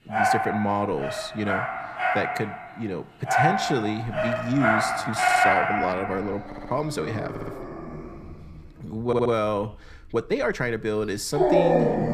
these different models you know that could you know potentially be used to solve a lot of our little problems that we have well what they are trying to build is something